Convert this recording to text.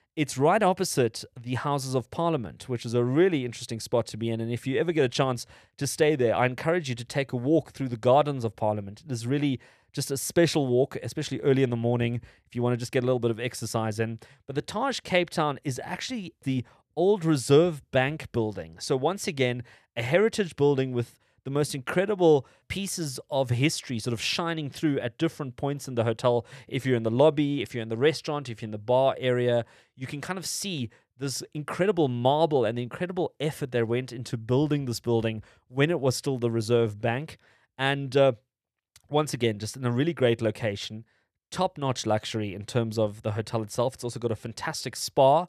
It's right opposite the Houses of Parliament, which is a really interesting spot to be in. And if you ever get a chance to stay there, I encourage you to take a walk through the Gardens of Parliament. It is really just a special walk, especially early in the morning, if you want to just get a little bit of exercise in. But the Taj Cape Town is actually the Old Reserve Bank building. So, once again, a heritage building with the most incredible pieces of history sort of shining through at different points in the hotel. If you're in the lobby, if you're in the restaurant, if you're in the bar area, you can kind of see this incredible marble and the incredible effort that went into building this building when it was still the Reserve Bank. And uh, once again, just in a really great location. Top notch luxury in terms of the hotel itself. It's also got a fantastic spa.